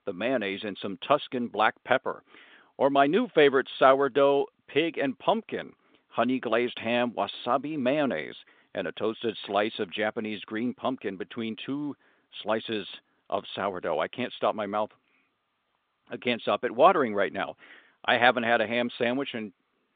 the mayonnaise, and some Tuscan black pepper. Or my new favorite sourdough pig and pumpkin, honey glazed ham, wasabi mayonnaise, and a toasted slice of Japanese green pumpkin between two slices of sourdough. I can't stop my mouth. I can't stop it watering right now. I haven't had a ham sandwich in,